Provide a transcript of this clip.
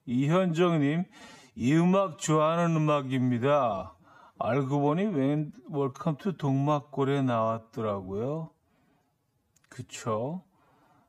이현정님, 이 음악 좋아하는 음악입니다. 알고 보니, 웬 웰컴 투 동막골에